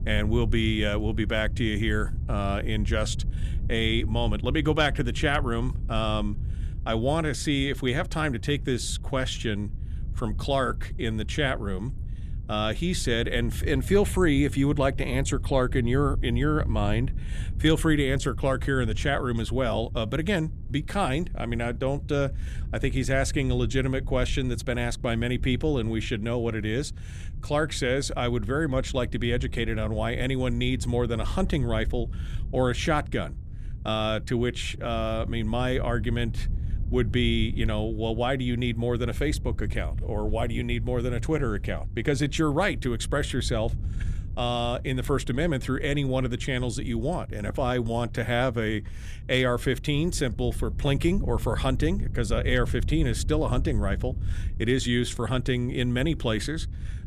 and we'll be uh, we'll be back to you here uh, in just a moment. Let me go back to the chat room. Um, I want to see if we have time to take this question from Clark in the chat room. Uh, he said, and f- and feel free if you would like to answer Clark in your in your mind, feel free to answer Clark here in the chat room as well. Uh, but again, be kind. I mean, I don't uh, I think he's asking a legitimate question that's been asked by many people, and we should know what it is. Clark says, I would very much like to be educated on why anyone needs more than a hunting rifle or a shotgun, uh, to which, uh, I mean, my argument. Would be, you know, well, why do you need more than a Facebook account, or why do you need more than a Twitter account? Because it's your right to express yourself uh, in the First Amendment through any one of the channels that you want. And if I want to have a AR-15, simple for plinking or for hunting, because an uh, AR-15 is still a hunting rifle, it is used for hunting in many places.